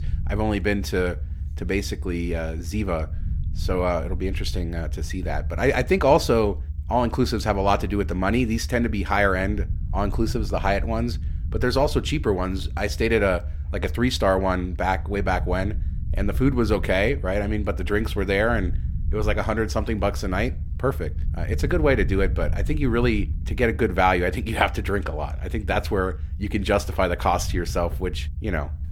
i've only been to to basically uh, ziva so uh, it'll be interesting uh, to see that but I, I think also all-inclusives have a lot to do with the money these tend to be higher end all-inclusives the hyatt ones but there's also cheaper ones i stayed at a like a three star one back way back when and the food was okay right i mean but the drinks were there and it was like a hundred something bucks a night. Perfect. Uh, it's a good way to do it, but I think you really to get a good value. I think you have to drink a lot. I think that's where you can justify the cost to yourself, which you know